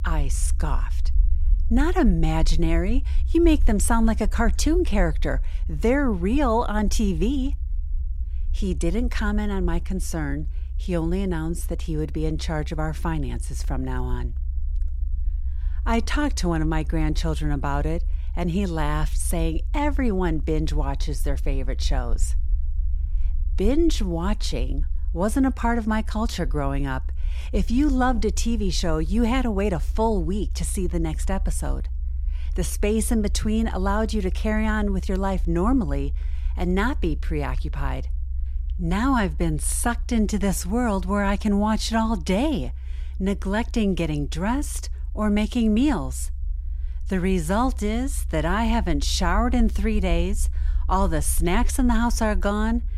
I scoffed. Not imaginary. You make them sound like a cartoon character. They're real on TV. He didn't comment on my concern. He only announced that he would be in charge of our finances from now on. I talked to one of my grandchildren about it, and he laughed, saying everyone binge watches their favorite shows. Binge watching wasn't a part of my culture growing up. If you loved a TV show, you had to wait a full week to see the next episode. The space in between allowed you to carry on with your life normally and not be preoccupied. Now I've been sucked into this world where I can watch it all day, neglecting getting dressed or making meals. The result is that I haven't showered in three days, all the snacks in the house are gone,